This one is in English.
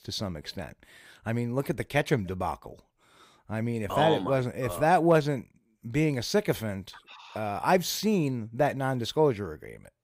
to some extent i mean look at the ketchum debacle i mean if oh that wasn't if God. that wasn't being a sycophant uh i've seen that non-disclosure agreement